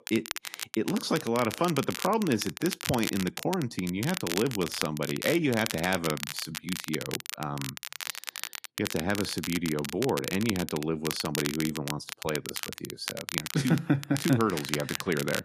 it it looks like a lot of fun. But the problem is at this point in the quarantine you have to live with somebody. A you have to have a Subutio um you have to have a subutio board and you had to live with somebody who even wants to play this with you. So, you know, two, two hurdles you have to clear there.